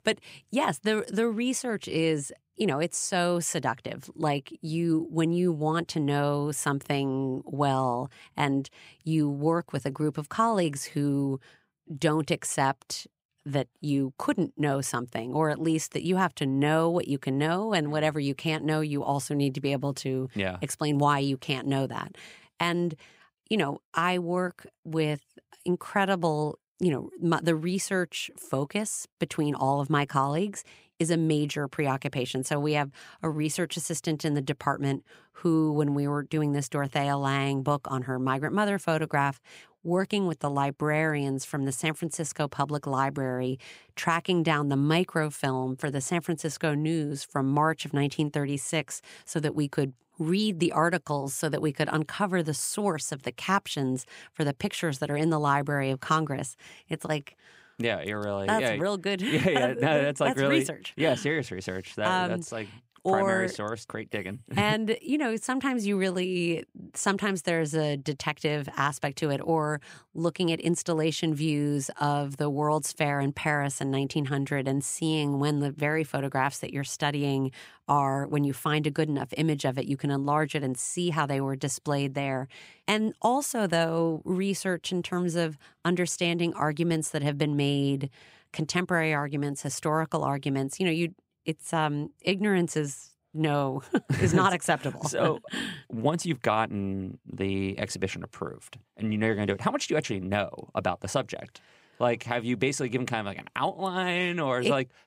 But yes, the, the research is, you know, it's so seductive. Like you, when you want to know something well and you work with a group of colleagues who don't accept, that you couldn't know something or at least that you have to know what you can know and whatever you can't know you also need to be able to yeah. explain why you can't know that and you know i work with incredible you know my, the research focus between all of my colleagues is a major preoccupation so we have a research assistant in the department who when we were doing this Dorothea Lange book on her migrant mother photograph Working with the librarians from the San Francisco Public Library, tracking down the microfilm for the San Francisco News from March of 1936, so that we could read the articles, so that we could uncover the source of the captions for the pictures that are in the Library of Congress. It's like, yeah, you're really that's real good. Yeah, yeah, that's like really research. Yeah, serious research. Um, That's like. Or, Primary source, great digging, and you know sometimes you really sometimes there's a detective aspect to it, or looking at installation views of the World's Fair in Paris in 1900 and seeing when the very photographs that you're studying are when you find a good enough image of it, you can enlarge it and see how they were displayed there, and also though research in terms of understanding arguments that have been made, contemporary arguments, historical arguments, you know you. It's um, ignorance is no is not <It's>, acceptable. so, once you've gotten the exhibition approved and you know you're going to do it, how much do you actually know about the subject? Like, have you basically given kind of like an outline, or is it, like